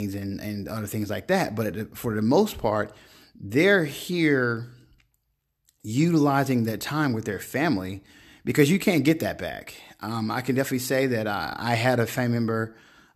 and and other things like that. But for the most part, they're here utilizing that time with their family because you can't get that back. Um, I can definitely say that I, I had a family member.